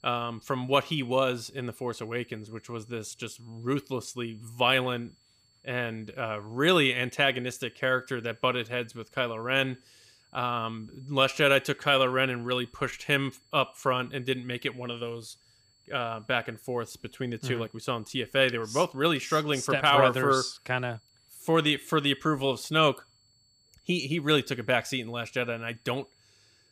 um, from what he was in the Force Awakens, which was this just ruthlessly violent and uh, really antagonistic character that butted heads with Kylo Ren. Um, Last Jedi took Kylo Ren and really pushed him up front and didn't make it one of those uh back and forth between the two mm-hmm. like we saw in tfa they were both really struggling Step for power for, kind of for the for the approval of snoke he he really took a back seat in the last jetta and i don't